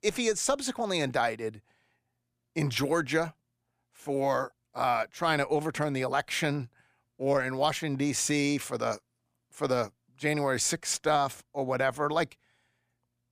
if he is subsequently indicted in Georgia for uh, trying to overturn the election, or in Washington D.C. for the for the January 6th stuff or whatever, like,